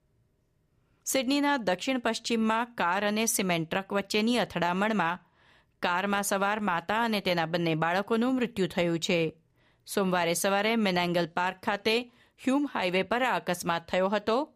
સિડનીના દક્ષિણ પશ્ચિમમાં કાર અને સિમેન્ટ ટ્રક વચ્ચેની અથડામણમાં કારમાં સવાર માતા અને તેના બંને બાળકોનું મૃત્યુ થયું છે સોમવારે સવારે મેનેંગલ પાર્ક ખાતે હ્યુમ હાઇવે પર આ અકસ્માત થયો હતો